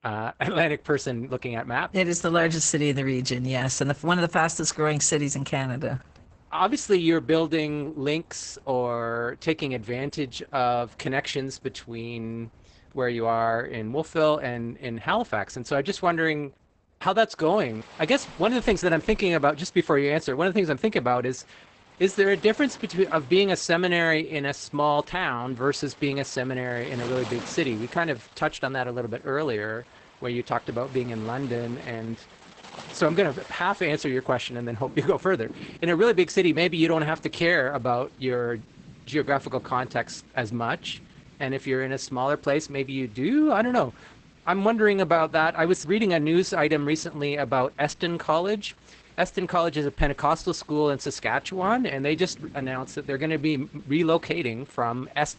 uh, Atlantic person looking at map, it is the largest city in the region, yes, and the, one of the fastest growing cities in Canada. Obviously, you're building links or taking advantage of connections between. Where you are in wolfville and in Halifax, and so I'm just wondering how that's going. I guess one of the things that I'm thinking about just before you answer one of the things I'm thinking about is is there a difference between of being a seminary in a small town versus being a seminary in a really big city? We kind of touched on that a little bit earlier, where you talked about being in London, and so I'm going to half answer your question and then hope you go further in a really big city. Maybe you don't have to care about your geographical context as much. And if you're in a smaller place, maybe you do? I don't know. I'm wondering about that. I was reading a news item recently about Eston College. Eston College is a Pentecostal school in Saskatchewan, and they just announced that they're going to be relocating from